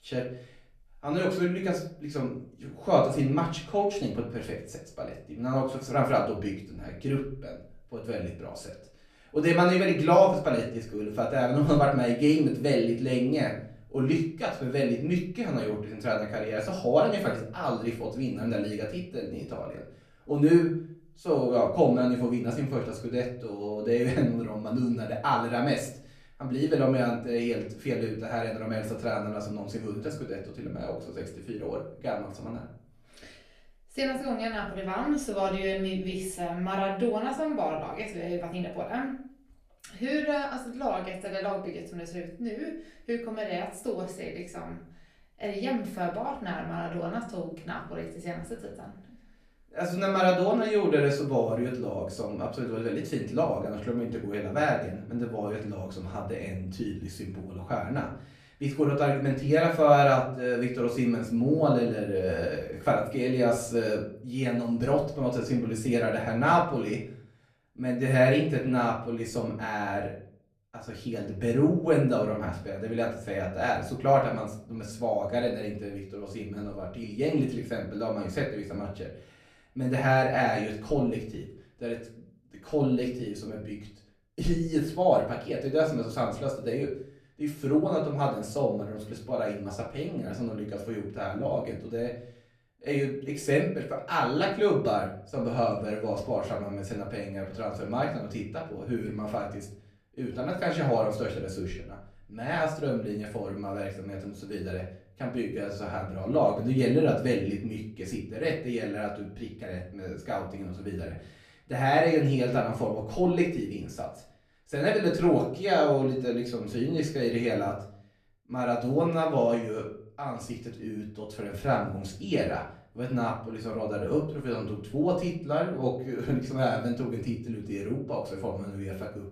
Han har ju också lyckats liksom sköta sin matchcoachning på ett perfekt sätt, Spalletti. men han har också framförallt då byggt den här gruppen på ett väldigt bra sätt. Och det man är ju väldigt glad för Spalletti skull för att även om han har varit med i gamet väldigt länge och lyckats med väldigt mycket han har gjort i sin tränarkarriär så har han ju faktiskt aldrig fått vinna den där ligatiteln i Italien. Och nu så ja, kommer han ju få vinna sin första Scudetto och det är ju en av dem man undrar det allra mest. Han blir väl om jag inte är helt fel ute här en av de äldsta tränarna som någonsin vunnit en Scudetto, till och med också 64 år gammal som han är. Senaste gången Napoli vann så var det ju en viss Maradona som bar laget, vi har ju varit inne på det. Hur, alltså laget eller lagbygget som det ser ut nu, hur kommer det att stå sig, liksom, är det jämförbart när Maradona tog Napoli till senaste tiden? Alltså, när Maradona gjorde det så var det ju ett lag som, absolut, var ett väldigt fint lag, annars skulle man inte gå hela vägen, men det var ju ett lag som hade en tydlig symbol och stjärna. Visst går det att argumentera för att eh, Victor Osimens mål eller eh, Kvaratskelias eh, genombrott på något sätt symboliserar det här Napoli, men det här är inte ett Napoli som är, alltså helt beroende av de här spelarna, det vill jag inte säga att det är. Såklart att man, de är svagare när inte Victor Osimhen har varit tillgänglig till exempel, det har man ju sett i vissa matcher. Men det här är ju ett kollektiv. Det är ett kollektiv som är byggt i ett sparpaket. Det är det som är så sanslöst. Det är ju det är från att de hade en sommar där de skulle spara in massa pengar som de lyckats få ihop det här laget. Och det är ju ett exempel för alla klubbar som behöver vara sparsamma med sina pengar på transfermarknaden och titta på hur man faktiskt utan att kanske ha de största resurserna med att strömlinjeforma verksamheten och så vidare kan bygga så här bra lag. Men då gäller det att väldigt mycket sitter rätt. Det gäller att du prickar rätt med scoutingen och så vidare. Det här är ju en helt annan form av kollektiv insats. Sen är väl det tråkiga och lite liksom cyniska i det hela att Maradona var ju ansiktet utåt för en framgångsera. Det var ett Napoli som radade upp, och för som tog två titlar och liksom även tog en titel ute i Europa också i form av en Uefa